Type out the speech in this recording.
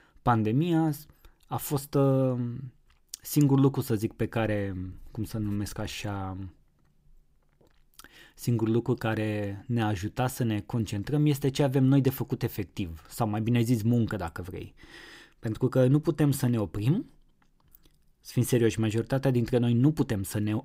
pandemia, a fost singurul lucru, să zic, pe care, cum să numesc așa, singurul lucru care ne ajuta să ne concentrăm este ce avem noi de făcut efectiv, sau mai bine zis muncă dacă vrei. Pentru că nu putem să ne oprim, să fim serioși, majoritatea dintre noi nu putem să ne